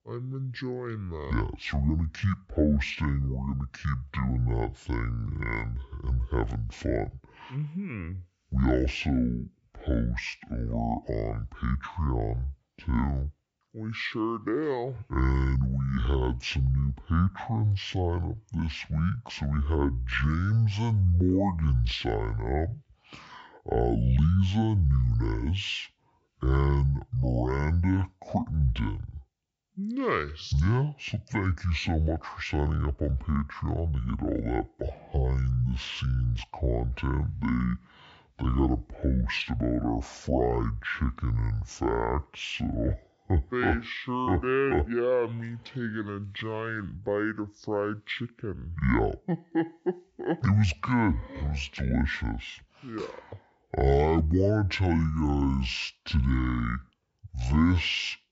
I'm enjoying that. Yeah, so we're gonna keep posting. We're gonna keep doing that thing and and having fun. Mm-hmm. We also post over on Patreon too. We sure do. And we had some new patrons sign up this week. So we had James and Morgan sign up, uh, Lisa Nunez, and Miranda Crittenden. Nice. Yeah, so thank you so much for signing up on Patreon. They get all that behind the scenes content. They they got a post about our fried chicken in fact. So They sure did. Yeah, me taking a giant bite of fried chicken. yeah. It was good. It was delicious. Yeah. Uh, I want to tell you guys today this